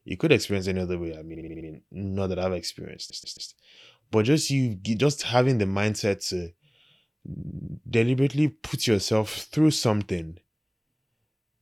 You could experience any other way. I mean, not that I've experienced, but just you, just having the mindset to deliberately put yourself through something